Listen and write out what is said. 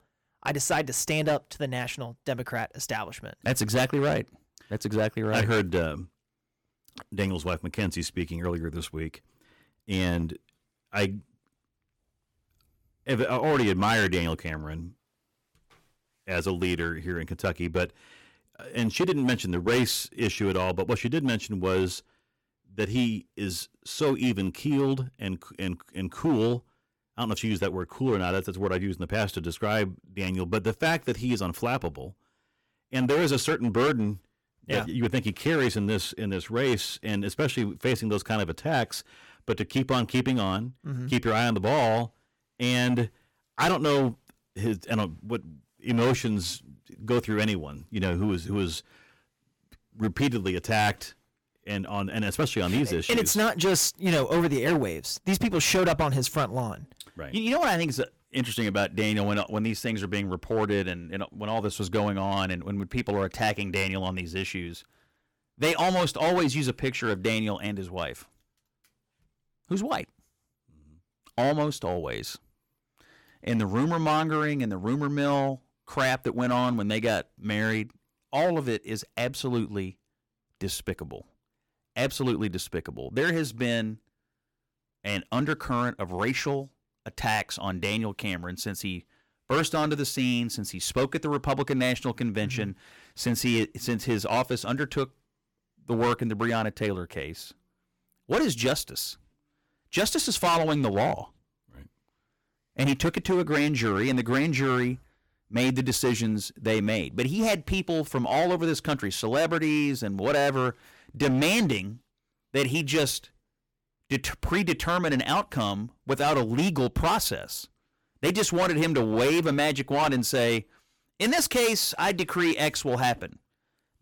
I decide to stand up to the National Democrat establishment. That's exactly right. That's exactly right. I heard uh, Daniel's wife Mackenzie speaking earlier this week, and I have already admired Daniel Cameron as a leader here in Kentucky, but and she didn't mention the race issue at all but what she did mention was that he is so even-keeled and and and cool I don't know if she used that word cool or not that's the word I've used in the past to describe Daniel but the fact that he is unflappable and there is a certain burden that yeah. you would think he carries in this in this race and especially facing those kind of attacks but to keep on keeping on mm-hmm. keep your eye on the ball and I don't know his I do what emotions Go through anyone you know who was, who was repeatedly attacked and, on, and especially on these issues. And it's not just you know over the airwaves, these people showed up on his front lawn. Right you know what I think is interesting about Daniel when, when these things are being reported and, and when all this was going on and when people are attacking Daniel on these issues, they almost always use a picture of Daniel and his wife. who's white? Almost always. And the rumor mongering and the rumor mill. Crap that went on when they got married, all of it is absolutely despicable, absolutely despicable. There has been an undercurrent of racial attacks on Daniel Cameron since he burst onto the scene, since he spoke at the Republican National Convention, mm-hmm. since he, since his office undertook the work in the Breonna Taylor case. What is justice? Justice is following the law, right. and he took it to a grand jury, and the grand jury. Made the decisions they made. but he had people from all over this country, celebrities and whatever, demanding that he just det- predetermine an outcome without a legal process. They just wanted him to wave a magic wand and say, "In this case, I decree X will happen."